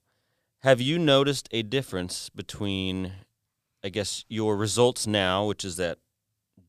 have you noticed a difference between, I guess, your results now, which is that,